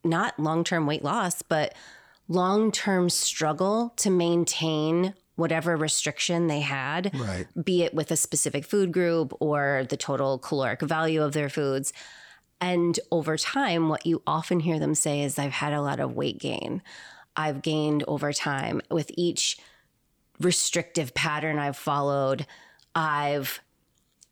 not long-term weight loss but long-term struggle to maintain whatever restriction they had right. be it with a specific food group or the total caloric value of their foods and over time what you often hear them say is i've had a lot of weight gain i've gained over time with each restrictive pattern i've followed i've